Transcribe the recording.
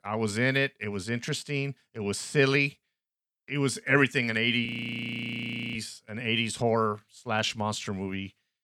I was in it. It was interesting. it was silly. It was everything an '80s an '80s horror slash monster movie